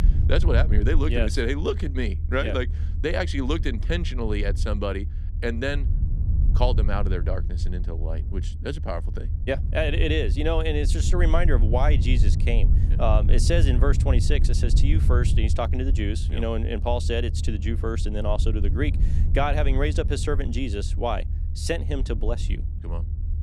That's what happened here. They looked yes. at me and said, Hey, look at me. Right? Yeah. Like they actually looked intentionally at somebody and then called them out of their darkness and into light which that's a powerful thing yeah it is you know and it's just a reminder of why jesus came yeah. um, it says in verse 26 it says to you first and he's talking to the jews yeah. you know and, and paul said it's to the jew first and then also to the greek god having raised up his servant jesus why sent him to bless you come on